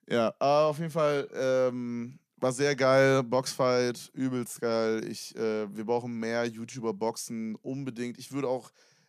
Ja, aber auf jeden Fall ähm, war sehr geil. Boxfight, übelst geil. Ich, äh, wir brauchen mehr YouTuber-Boxen unbedingt. Ich würde auch